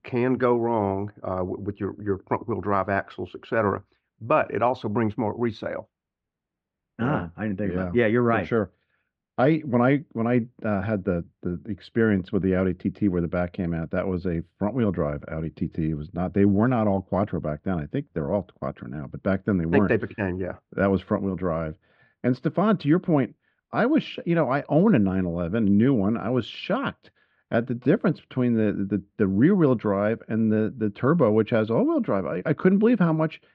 can go wrong uh, with, with your your front wheel drive axles, etc. But it also brings more resale. Ah, uh-huh. I didn't think yeah. about. That. Yeah, you're right. For sure. I when I when I uh, had the the experience with the Audi TT where the back came out, that was a front wheel drive Audi TT. It was not. They were not all Quattro back then. I think they're all Quattro now. But back then they I weren't. Think they became. Yeah. That was front wheel drive. And Stefan, to your point. I was, you know, I own a 911, a new one. I was shocked at the difference between the the, the rear wheel drive and the the turbo, which has all wheel drive. I, I couldn't believe how much